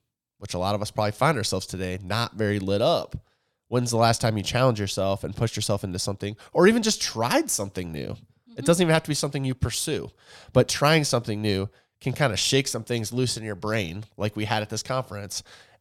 which a lot of us probably find ourselves today not very lit up when's the last time you challenged yourself and pushed yourself into something or even just tried something new it doesn't even have to be something you pursue but trying something new can kind of shake some things loose in your brain like we had at this conference